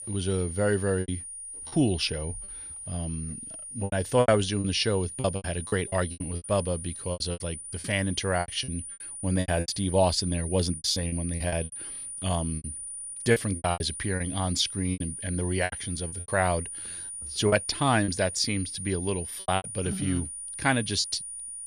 it was a very very cool show um, when I thought I was doing the show with Bubba I had a great argument with Bubba because of like the fan interaction when they had Steve Austin there wasn't the same when they had um, different guys appearing on screen and, and the reactions of the crowd so at times that seems to be a little flat but if mm-hmm. you kind of just